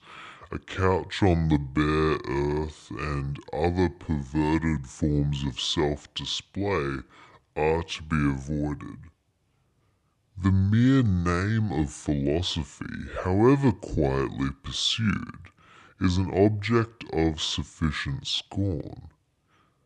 a couch on the bare earth, and other perverted forms of self display are to be avoided. The mere name of philosophy, however quietly pursued, is an object of sufficient scorn.